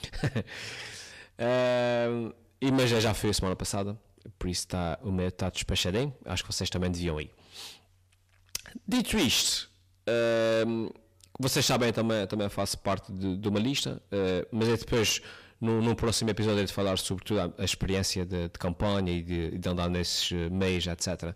Uhum, mas já fui a semana passada por isso está o meu está para em acho que vocês também deviam ir dito isto uhum, vocês sabem eu também, também faço parte de, de uma lista uh, mas é depois no, no próximo episódio de falar sobre a experiência de, de campanha e de, de andar nesses meios etc